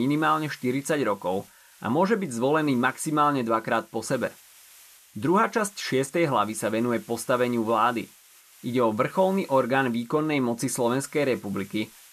40 rokov a môže byť zvolený maximálne dvakrát po sebe. Druhá časť šiestej hlavy sa venuje postaveniu vlády. Ide o vrcholný orgán výkonnej moci Slovenskej republiky